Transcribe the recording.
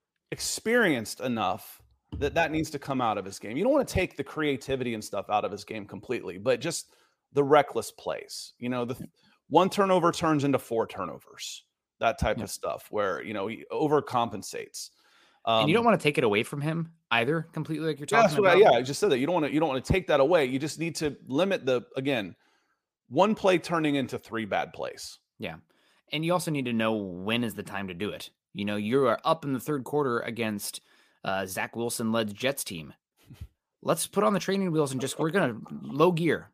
experienced enough that that needs to come out of his game. You don't want to take the creativity and stuff out of his game completely, but just the reckless plays. You know, the th- one turnover turns into four turnovers. That type yeah. of stuff where, you know, he overcompensates. Um, and you don't want to take it away from him either completely like you're talking yeah, about. Yeah, I just said that. You don't want to you don't want to take that away. You just need to limit the again, one play turning into three bad plays. Yeah. And you also need to know when is the time to do it. You know, you're up in the third quarter against uh, zach wilson led jets team let's put on the training wheels and just we're gonna low gear